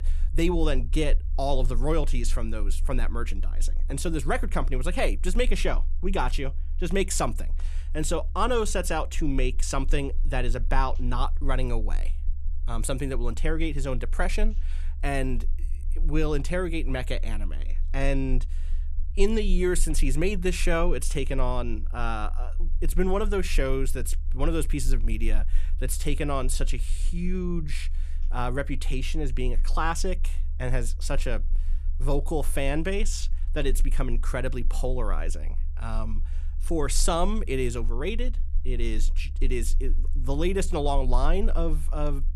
they will then get all of the royalties from those from that merchandising. And so this record company was like, "Hey, just make a show. We got you. Just make something." And so Ano sets out to make something that is about not running away, um, something that will interrogate his own depression, and. Will interrogate mecha anime. And in the years since he's made this show, it's taken on. Uh, it's been one of those shows that's one of those pieces of media that's taken on such a huge uh, reputation as being a classic and has such a vocal fan base that it's become incredibly polarizing. Um, for some, it is overrated. It is it is it, the latest in a long line of, of